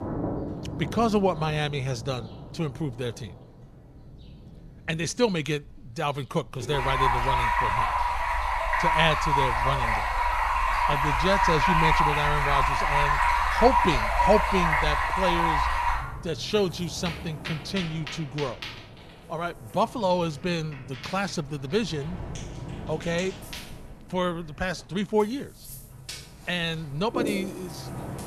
because of what miami has done to improve their team and they still may get dalvin cook because they're right in the running for him to add to their running game uh, the jets as you mentioned with aaron rodgers and hoping hoping that players that showed you something continue to grow all right, Buffalo has been the class of the division, okay, for the past three, four years. And nobody is